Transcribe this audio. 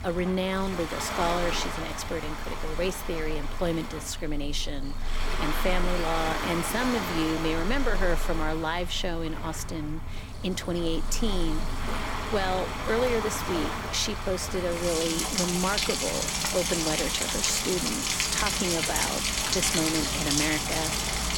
a renowned legal scholar. She's an expert in critical race theory, employment discrimination, and family law. And some of you may remember her from our live show in Austin in 2018. Well, earlier this week, she posted a really remarkable open letter to her students talking about this moment in America